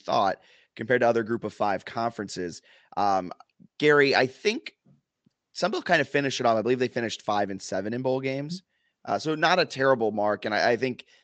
thought compared to other group of five conferences? Um, Gary, I think some Belt kind of finished it off. I believe they finished five and seven in bowl games. Uh, so, not a terrible mark. And I, I think